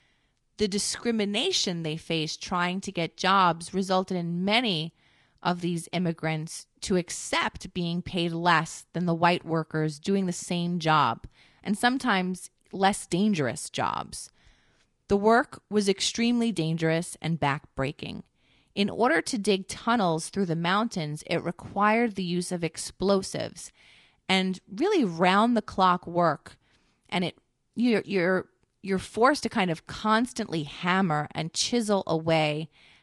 The discrimination they faced trying to get jobs resulted in many of these immigrants to accept being paid less than the white workers doing the same job and sometimes less dangerous jobs the work was extremely dangerous and backbreaking in order to dig tunnels through the mountains it required the use of explosives and really round the clock work and it you're, you're you're forced to kind of constantly hammer and chisel away